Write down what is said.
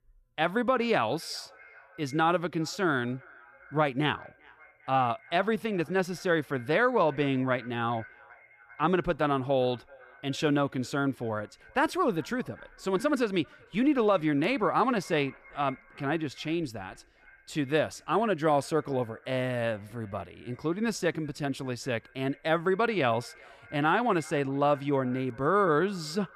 everybody else is not of a concern right now uh, everything that's necessary for their well-being right now I'm gonna put that on hold and show no concern for it that's really the truth of it so when someone says to me you need to love your neighbor I'm want to say um, can I just change that to this I want to draw a circle over everybody including the sick and potentially sick and everybody else and I want to say love your neighbors